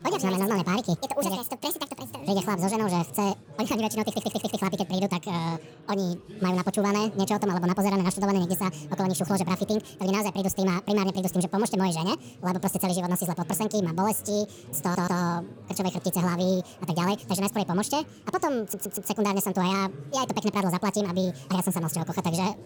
máme normálne páriky. Je to úžasné, príde, ja si to presne takto predstavím. Príde chlap so ženou, že chce, oni, oni väčšinou tí chlapí, keď prídu, tak uh, oni majú napočúvané niečo o tom, alebo napozerané, naštudované, niekde sa okolo nich šuchlo, že brafiting, tak oni naozaj prídu s tým a primárne prídu s tým, že pomôžte mojej žene, lebo proste celý život nosí zle podprsenky, má bolesti, z toho krčovej chrbtice, hlavy a tak ďalej. Takže najskôr jej pomôžte. A potom sekundárne som tu a ja, ja je to pekné prádlo zaplatím, aby... A ja som sa mal z čoho kochať, takže...